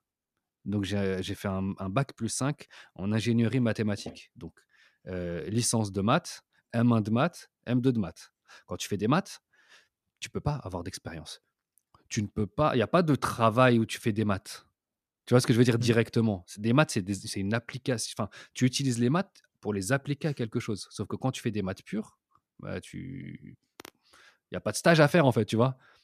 Donc, j'ai, j'ai fait un, un bac plus 5 en ingénierie mathématique. Ouais. Donc, euh, licence de maths, M1 de maths, M2 de maths. Quand tu fais des maths, tu peux pas avoir d'expérience. Tu ne peux pas... Il n'y a pas de travail où tu fais des maths. Tu vois ce que je veux dire directement des maths, C'est Des maths, c'est une application. Enfin, tu utilises les maths pour les appliquer à quelque chose. Sauf que quand tu fais des maths pures, il bah, n'y tu... a pas de stage à faire, en fait, tu vois